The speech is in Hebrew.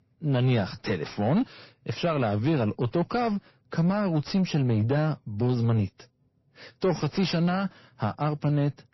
נניח טלפון, אפשר להעביר על אותו קו כמה ערוצים של מידע בו זמנית. תוך חצי שנה, הארפנט